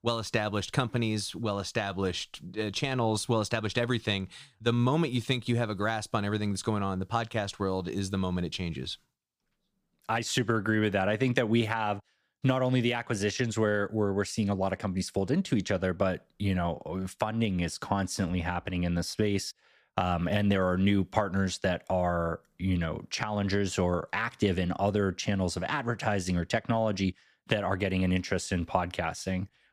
well established companies, well established uh, channels, well established everything. The moment you think you have a grasp on everything that's going on in the podcast world is the moment it changes. I super agree with that. I think that we have not only the acquisitions where we're seeing a lot of companies fold into each other but you know funding is constantly happening in the space um, and there are new partners that are you know challengers or active in other channels of advertising or technology that are getting an interest in podcasting